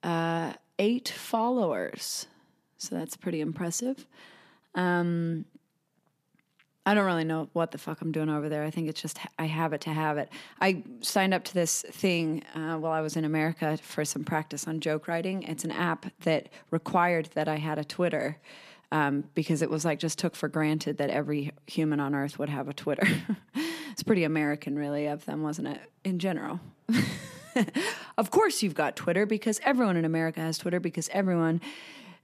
uh, eight followers. So that's pretty impressive. Um, I don't really know what the fuck I'm doing over there. I think it's just ha- I have it to have it. I signed up to this thing uh, while I was in America for some practice on joke writing. It's an app that required that I had a Twitter um, because it was like just took for granted that every human on earth would have a Twitter. it's pretty American, really, of them, wasn't it, in general? of course, you've got Twitter because everyone in America has Twitter because everyone